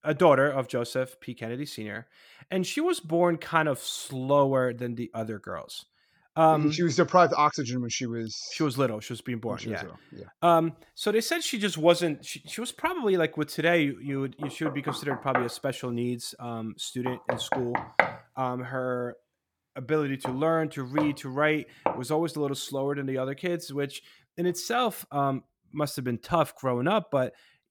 a daughter of joseph p kennedy senior and she was born kind of slower than the other girls um, mm-hmm. She was deprived of oxygen when she was she was little. She was being born. She was yeah. Zero. yeah. Um. So they said she just wasn't. She, she was probably like with today. You, you would. You she would be considered probably a special needs um student in school. Um. Her ability to learn to read to write was always a little slower than the other kids, which in itself um must have been tough growing up. But